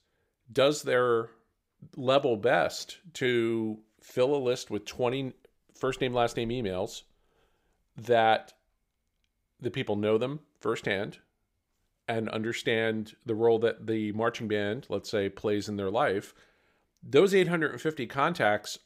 does their level best to fill a list with 20 first name, last name emails that the people know them firsthand and understand the role that the marching band, let's say, plays in their life, those 850 contacts